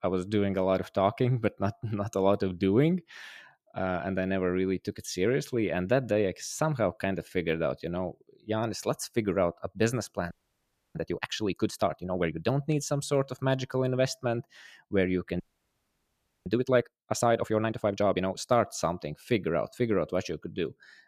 I was doing a lot of talking, but not not a lot of doing, uh, and I never really took it seriously. And that day I somehow kind of figured out, you know, Janis, let's figure out a business plan that you actually could start, you know, where you don't need some sort of magical investment, where you can do it like a side of your nine to five job, you know, start something, figure out, figure out what you could do.